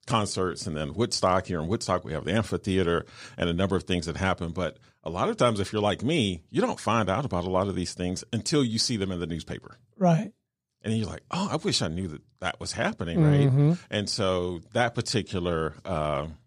concerts. And then Woodstock here in Woodstock, we have the amphitheater and a number of things that happen. But a lot of times, if you're like me, you don't find out about a lot of these things until you see them in the newspaper. Right. And you're like, oh, I wish I knew that. That was happening, right? Mm-hmm. And so that particular